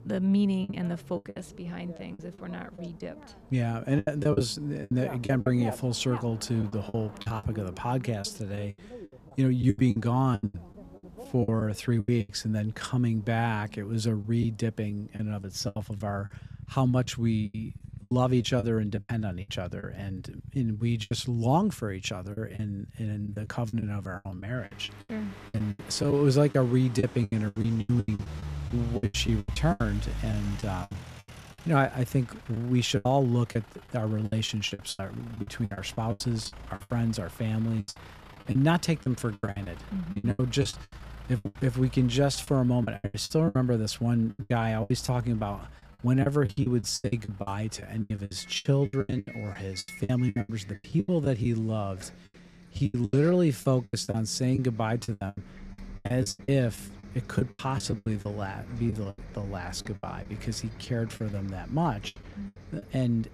the meaning and the focus behind things if we're not redipped. Yeah, and that was and that, again bringing a full circle to the whole topic of the podcast today. You know, you being gone for three weeks and then coming back, it was a redipping in and of itself of our how much we love each other and depend on each other and and we just long for each other in, in the covenant of our own marriage sure. and so it was like a redipping and a renewing when she returned and um, you know I, I think we should all look at our relationships between our spouses our friends our families and not take them for granted mm-hmm. you know just if if we can just for a moment i still remember this one guy always talking about Whenever he would say goodbye to any of his children or his family members, the people that he loved, he literally focused on saying goodbye to them as if it could possibly the last, be the, the last goodbye because he cared for them that much. Mm-hmm. And,